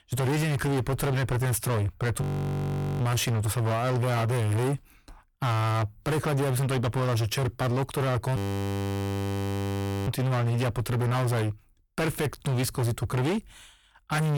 že to riedenie krvi je potrebné pre ten stroj, pre tú mašinu, to sa volá LVAD, hej. A preklade, ja by som to iba povedal, že čerpadlo, ktoré ale kontinuálne ide a potrebuje naozaj perfektnú vyskozitu krvi, ani